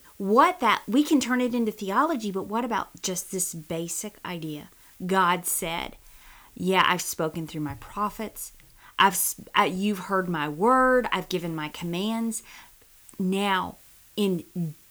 What that, we can turn it into theology, but what about just this basic idea? God said, Yeah, I've spoken through my prophets. I've, I, you've heard my word. I've given my commands. Now,